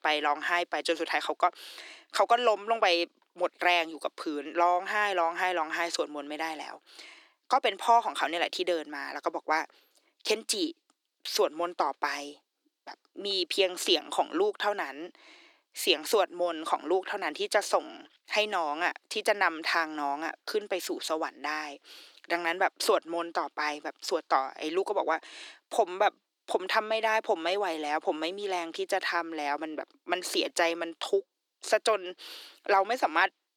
ไปร้องไห้ไปจนสุดท้ายเขาก็เขาก็ล้มลงไปหมดแรงอยู่กับผืนร้องไห้ร้องไห้ร้องไห้สวดมนต์ไม่ได้แล้วก็เป็นพ่อของเขาเนี่ยแหละที่เดินมาแล้วก็บอกว่าเคนจิสวดมนต์ต่อไปแบบมีเพียงเสียงของลูกเท่านั้นเสียงสวดมนต์ของลูกเท่านั้นที่จะส่งให้น้องอ่ะที่จะนำทางน้องอ่ะขึ้นไปสู่สวรรค์ได้ดังนั้นแบบสวดมนต์ต่อไปแบบสวดต่อไอ้ลูกก็บอกว่าผมแบบผมทําไม่ได้ผมไม่ไหวแล้วผมไม่มีแรงที่จะทําแล้วมันแบบมันเสียใจมันทุกข์ซะจนเราไม่สามารถ